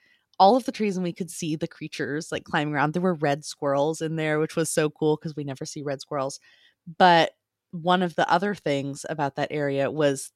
all of the trees and we could see the creatures like climbing around. There were red squirrels in there, which was so cool because we never see red squirrels. But one of the other things about that area was